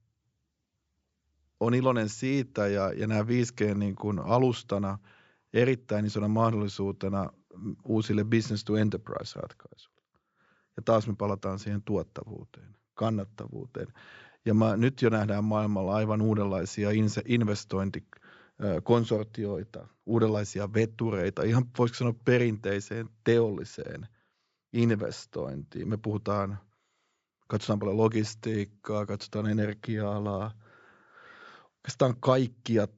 on iloinen siitä ja, ja nämä 5G-alustana niin erittäin isona mahdollisuutena uusille business to enterprise-ratkaisuille. Ja taas me palataan siihen tuottavuuteen kannattavuuteen ja mä nyt jo nähdään maailmalla aivan uudenlaisia investointikonsortioita, uudenlaisia vetureita ihan voisi sanoa perinteiseen teolliseen investointiin. Me puhutaan, katsotaan paljon logistiikkaa, katsotaan energia-alaa, oikeastaan kaikkia